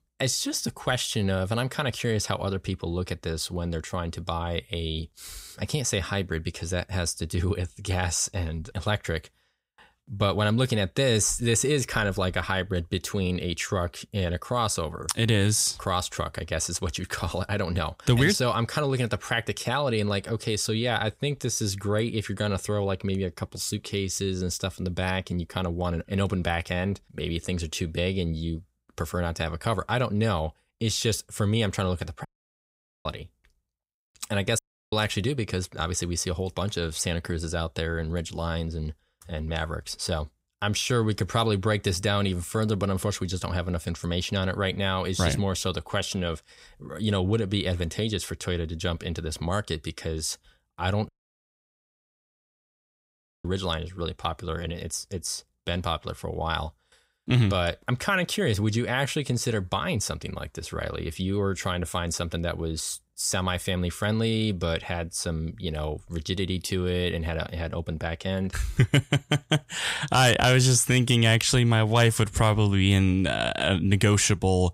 it's just a question of, and I'm kind of curious how other people look at this when they're trying to buy a. I can't say hybrid because that has to do with gas and electric. But when I'm looking at this, this is kind of like a hybrid between a truck and a crossover. It is. Cross truck, I guess is what you'd call it. I don't know. The weird? And so I'm kind of looking at the practicality and like, okay, so yeah, I think this is great if you're going to throw like maybe a couple suitcases and stuff in the back and you kind of want an, an open back end. Maybe things are too big and you prefer not to have a cover. I don't know. It's just for me, I'm trying to look at the pra- practicality. And I guess people actually do because obviously we see a whole bunch of Santa Cruz's out there and Ridge Lines and. And Mavericks. So I'm sure we could probably break this down even further, but unfortunately, we just don't have enough information on it right now. It's right. just more so the question of, you know, would it be advantageous for Toyota to jump into this market? Because I don't the Ridgeline is really popular and it's it's been popular for a while. Mm-hmm. But I'm kind of curious. Would you actually consider buying something like this, Riley? If you were trying to find something that was semi family friendly but had some you know rigidity to it and had a had open back end i I was just thinking actually, my wife would probably be in a negotiable